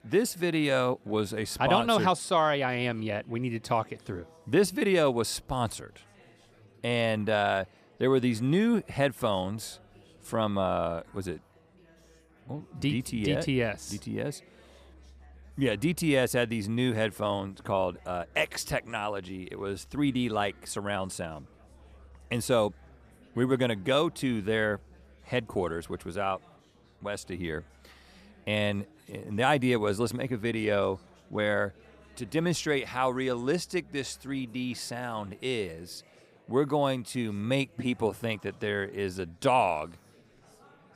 this video was a sponsor. I don't know how sorry I am yet. We need to talk it through. This video was sponsored. And uh, there were these new headphones from, uh, was it oh, D- DTS? DTS? DTS. Yeah, DTS had these new headphones called uh, X Technology. It was 3D like surround sound. And so we were going to go to their headquarters, which was out west of here. And the idea was let's make a video where to demonstrate how realistic this 3D sound is. We're going to make people think that there is a dog